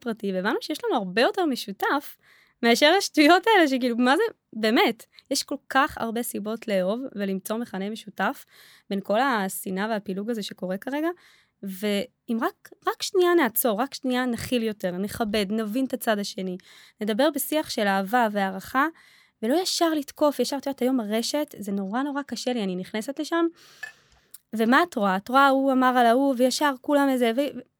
והבנו שיש לנו הרבה יותר משותף מאשר השטויות האלה שכאילו מה זה באמת יש כל כך הרבה סיבות לאהוב ולמצוא מכנה משותף בין כל השנאה והפילוג הזה שקורה כרגע. ו... אם רק, רק שנייה נעצור, רק שנייה נכיל יותר, נכבד, נבין את הצד השני, נדבר בשיח של אהבה והערכה, ולא ישר לתקוף, ישר, את יודעת, היום הרשת, זה נורא נורא קשה לי, אני נכנסת לשם. ומה את רואה? את רואה ההוא אמר על ההוא, וישר כולם, איזה, ו...